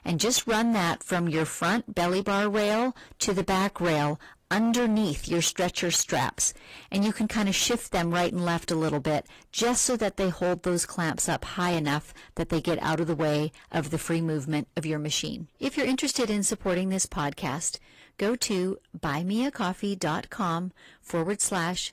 and just run that from your front belly bar rail to the back rail underneath your stretcher straps. And you can kind of shift them right and left a little bit just so that they hold those clamps up high enough that they get out of the way of the free movement of your machine. If you're interested in supporting this podcast, go to buymeacoffee.com forward slash